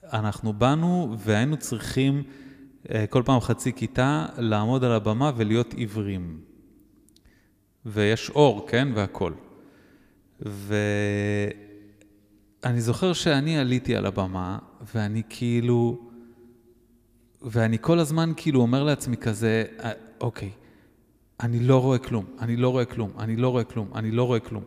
אנחנו באנו והיינו צריכים כל פעם חצי כיתה לעמוד על הבמה ולהיות עיוורים. ויש אור, כן? והכול. ואני זוכר שאני עליתי על הבמה, ואני כאילו... ואני כל הזמן כאילו אומר לעצמי כזה, אוקיי, אני לא רואה כלום, אני לא רואה כלום, אני לא רואה כלום. אני לא רואה כלום,